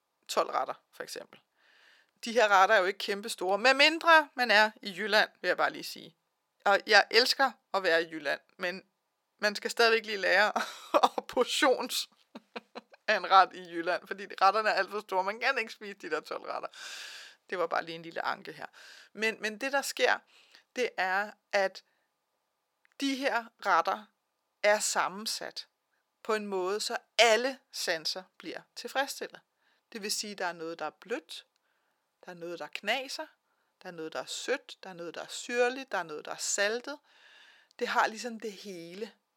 12 retter, for eksempel. De her retter er jo ikke kæmpe store, men mindre man er i Jylland, vil jeg bare lige sige. Og jeg elsker at være i Jylland, men man skal stadigvæk lige lære at portions af ret i Jylland, fordi retterne er alt for store, man kan ikke spise de der 12 retter. Det var bare lige en lille ankel her. Man, men, det, der sker, det er, at de her retter er sammensat på en måde, så alle sanser bliver tilfredsstillet. Det vil sige, at der er noget, der er blødt, der er noget, der knaser, der er noget, der er sødt, der er noget, der er syrligt, der er noget, der er saltet. Det har ligesom det hele.